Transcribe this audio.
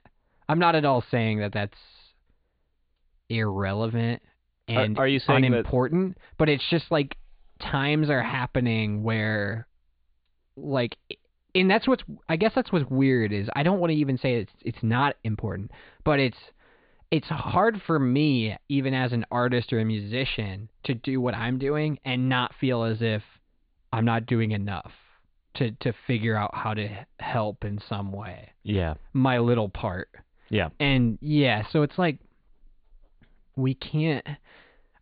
I'm not at all saying that that's irrelevant and are, are you saying unimportant. That... But it's just like times are happening where like and that's what's I guess that's what's weird is I don't want to even say it's it's not important, but it's it's hard for me, even as an artist or a musician, to do what I'm doing and not feel as if I'm not doing enough to to figure out how to help in some way. Yeah. My little part. Yeah. And yeah, so it's like we can't.